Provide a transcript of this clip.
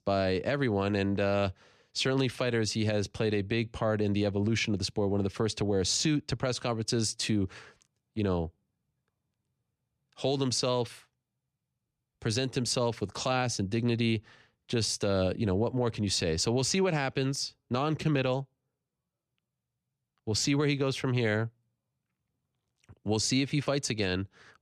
by everyone, and uh, certainly fighters. He has played a big part in the evolution of the sport. One of the first to wear a suit to press conferences. To you know, hold himself. Present himself with class and dignity. Just, uh, you know, what more can you say? So we'll see what happens. Non committal. We'll see where he goes from here. We'll see if he fights again.